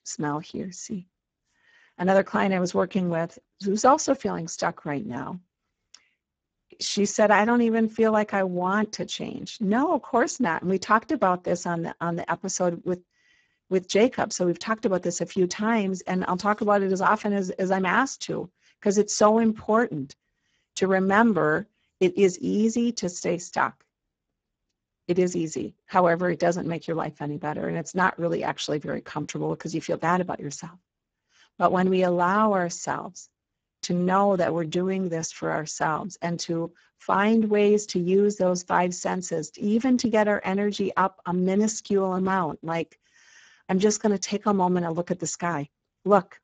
smell, hear, see. Another client I was working with who's also feeling stuck right now, she said, I don't even feel like I want to change. No, of course not. And we talked about this on the on the episode with with Jacob. So we've talked about this a few times. And I'll talk about it as often as, as I'm asked to, because it's so important to remember it is easy to stay stuck. It is easy. However, it doesn't make your life any better. And it's not really actually very comfortable because you feel bad about yourself. But when we allow ourselves to know that we're doing this for ourselves and to find ways to use those five senses, even to get our energy up a minuscule amount, like I'm just going to take a moment and look at the sky. Look,